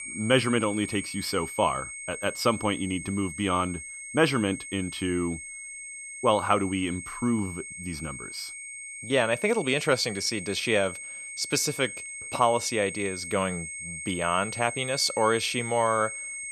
Measurement only takes you so far. At, at some point, you need to move beyond measurement into, well, how do we improve these numbers? Yeah. And I think it'll be interesting to see does she have specific policy ideas going beyond happiness or is she more